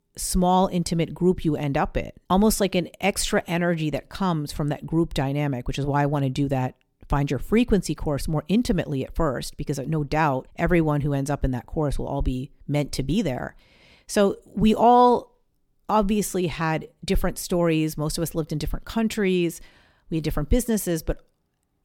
small, intimate group you end up in, almost like an extra energy that comes from that group dynamic, which is why I want to do that Find Your Frequency course more intimately at first, because no doubt everyone who ends up in that course will all be meant to be there. So we all obviously had different stories. Most of us lived in different countries, we had different businesses, but